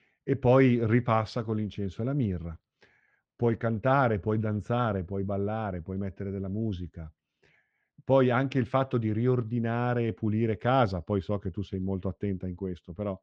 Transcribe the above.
e poi ripassa con l'incenso e la mirra, puoi cantare, puoi danzare, puoi ballare, puoi mettere della musica, poi anche il fatto di riordinare e pulire casa, poi so che tu sei molto attenta in questo, però